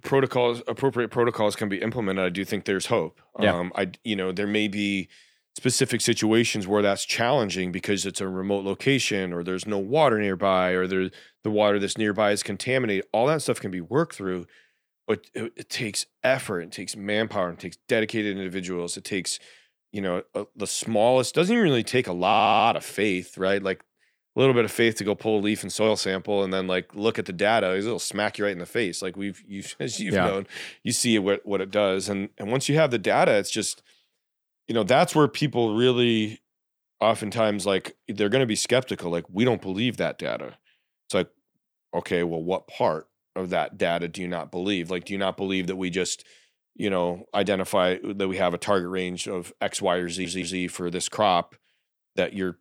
protocols, appropriate protocols, can be implemented, I do think there's hope. Yeah. Um, I, you know, there may be specific situations where that's challenging because it's a remote location or there's no water nearby or there's the water that's nearby is contaminated. All that stuff can be worked through, but it, it takes effort, it takes manpower, it takes dedicated individuals. It takes, you know, a, the smallest doesn't even really take a lot of faith, right? Like. A little bit of faith to go pull a leaf and soil sample, and then like look at the data. It'll smack you right in the face. Like we've, you've, as you've yeah. known, you see what what it does. And and once you have the data, it's just, you know, that's where people really, oftentimes, like they're going to be skeptical. Like we don't believe that data. It's like, okay, well, what part of that data do you not believe? Like, do you not believe that we just, you know, identify that we have a target range of X, Y, or Z for this crop? That